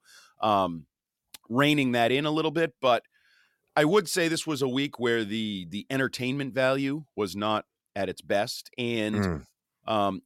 um that in a little bit but i would say this was a week where the the entertainment value was not at its best and mm. um